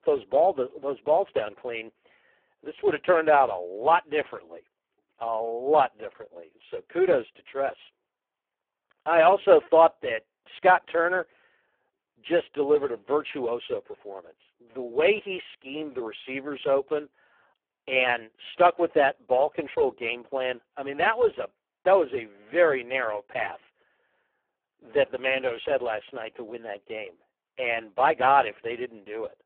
those, ball to, those balls down clean, this would have turned out a lot differently, a lot differently. So kudos to Tress. I also thought that Scott Turner just delivered a virtuoso performance. The way he schemed the receivers open. And stuck with that ball control game plan. I mean, that was a that was a very narrow path that the Mando's had last night to win that game. And by God, if they didn't do it,